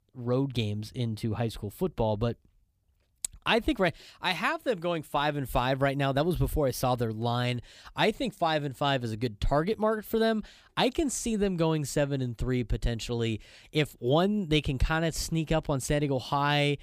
road games into high school football but I think right. I have them going five and five right now. That was before I saw their line. I think five and five is a good target mark for them. I can see them going seven and three potentially. If one, they can kind of sneak up on San Diego High